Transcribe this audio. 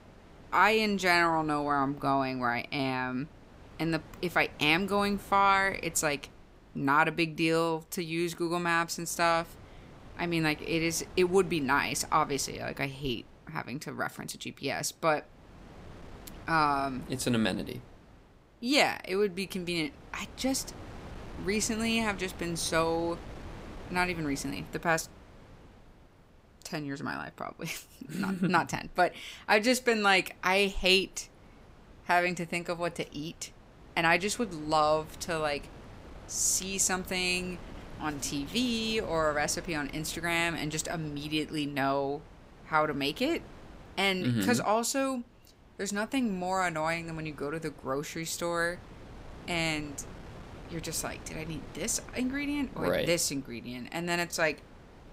i in general know where i'm going where i am and the if i am going far it's like not a big deal to use google maps and stuff i mean like it is it would be nice obviously like i hate having to reference a gps but um it's an amenity yeah it would be convenient i just recently have just been so not even recently the past 10 years of my life, probably not, not 10, but I've just been like, I hate having to think of what to eat, and I just would love to like see something on TV or a recipe on Instagram and just immediately know how to make it. And because mm-hmm. also, there's nothing more annoying than when you go to the grocery store and you're just like, Did I need this ingredient or right. this ingredient? and then it's like